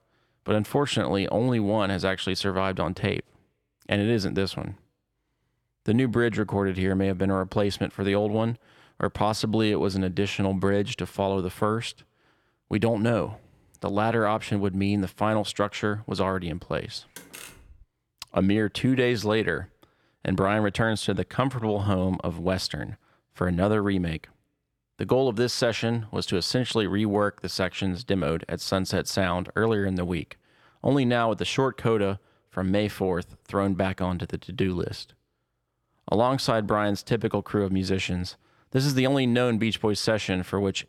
but unfortunately only one has actually survived on tape and it isn't this one the new bridge recorded here may have been a replacement for the old one. Or possibly it was an additional bridge to follow the first. We don't know. The latter option would mean the final structure was already in place. A mere two days later, and Brian returns to the comfortable home of Western for another remake. The goal of this session was to essentially rework the sections demoed at Sunset Sound earlier in the week, only now with the short coda from May 4th thrown back onto the to do list. Alongside Brian's typical crew of musicians, this is the only known Beach Boys session for which